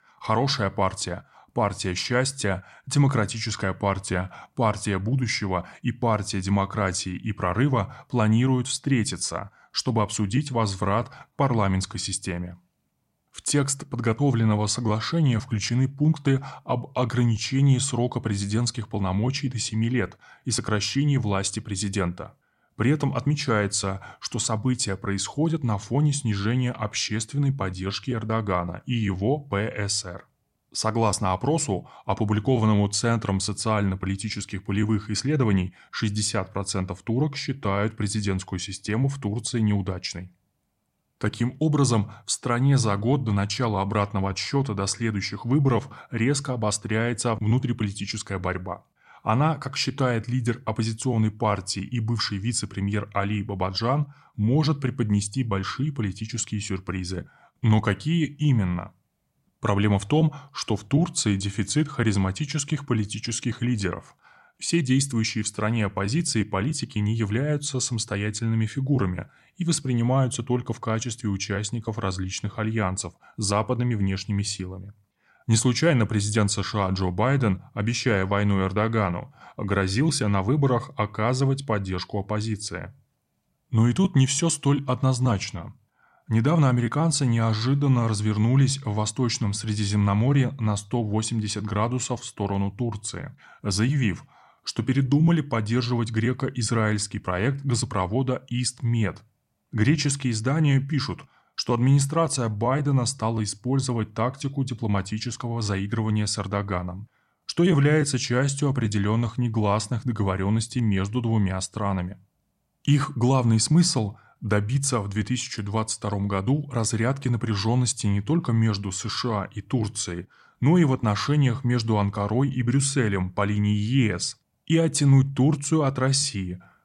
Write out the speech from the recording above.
хорошая партия партия счастья, демократическая партия, партия будущего и партия демократии и прорыва планируют встретиться, чтобы обсудить возврат к парламентской системе. В текст подготовленного соглашения включены пункты об ограничении срока президентских полномочий до 7 лет и сокращении власти президента. При этом отмечается, что события происходят на фоне снижения общественной поддержки Эрдогана и его ПСР. Согласно опросу, опубликованному Центром социально-политических полевых исследований, 60% турок считают президентскую систему в Турции неудачной. Таким образом, в стране за год до начала обратного отсчета до следующих выборов резко обостряется внутриполитическая борьба. Она, как считает лидер оппозиционной партии и бывший вице-премьер Али Бабаджан, может преподнести большие политические сюрпризы. Но какие именно? Проблема в том, что в Турции дефицит харизматических политических лидеров. Все действующие в стране оппозиции политики не являются самостоятельными фигурами и воспринимаются только в качестве участников различных альянсов с западными внешними силами. Не случайно президент США Джо Байден, обещая войну Эрдогану, грозился на выборах оказывать поддержку оппозиции. Но и тут не все столь однозначно, Недавно американцы неожиданно развернулись в Восточном Средиземноморье на 180 градусов в сторону Турции, заявив, что передумали поддерживать греко-израильский проект газопровода Ист-Мед. Греческие издания пишут, что администрация Байдена стала использовать тактику дипломатического заигрывания с Эрдоганом, что является частью определенных негласных договоренностей между двумя странами. Их главный смысл добиться в 2022 году разрядки напряженности не только между США и Турцией, но и в отношениях между Анкарой и Брюсселем по линии ЕС, и оттянуть Турцию от России.